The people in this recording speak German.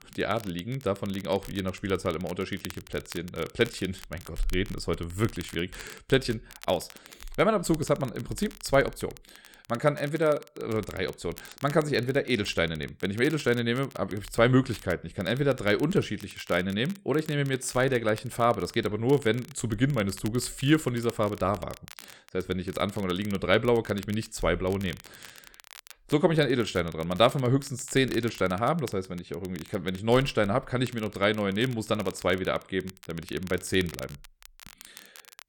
die Adel liegen. Davon liegen auch je nach Spielerzahl immer unterschiedliche Plättchen, äh, Plättchen. Mein Gott, reden ist heute wirklich schwierig. Plättchen aus. Wenn man am Zug ist, hat man im Prinzip zwei Optionen. Man kann entweder, oder drei Optionen. Man kann sich entweder Edelsteine nehmen. Wenn ich mir Edelsteine nehme, habe ich zwei Möglichkeiten. Ich kann entweder drei unterschiedliche Steine nehmen, oder ich nehme mir zwei der gleichen Farbe. Das geht aber nur, wenn zu Beginn meines Zuges vier von dieser Farbe da waren. Das heißt, wenn ich jetzt anfange, da liegen nur drei Blaue, kann ich mir nicht zwei Blaue nehmen. So komme ich an Edelsteine dran. Man darf immer höchstens zehn Edelsteine haben. Das heißt, wenn ich auch irgendwie, ich kann, wenn ich neun Steine habe, kann ich mir noch drei neue nehmen, muss dann aber zwei wieder abgeben, damit ich eben bei zehn bleibe.